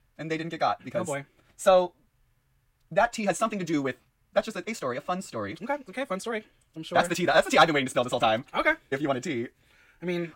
and they didn't get got because Oh boy. So that tea has something to do with that's just a, a story, a fun story. Okay. Okay, fun story. I'm sure. That's the tea that, that's the tea I've been waiting to spill this whole time. Okay. If you want a tea. I mean,